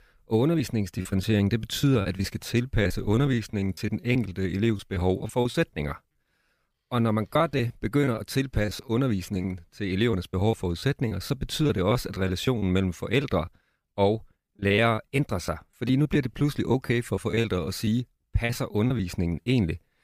Og undervisningsdifferentiering det betyder, at vi skal tilpasse undervisningen til den enkelte elevs behov og forudsætninger. Og når man gør det, begynder at tilpasse undervisningen til elevernes behov og forudsætninger, så betyder det også, at relationen mellem forældre og lærer ændrer sig, fordi nu bliver det pludselig okay for forældre at sige. Passer undervisningen egentlig